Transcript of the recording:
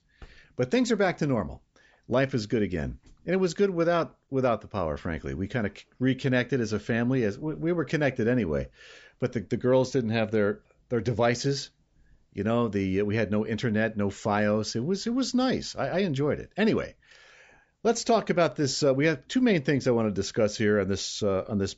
but things are back to normal. Life is good again, and it was good without without the power. Frankly, we kind of reconnected as a family, as we, we were connected anyway. But the, the girls didn't have their their devices you know the uh, we had no internet no fios it was it was nice i, I enjoyed it anyway let's talk about this uh, we have two main things i want to discuss here on this uh, on this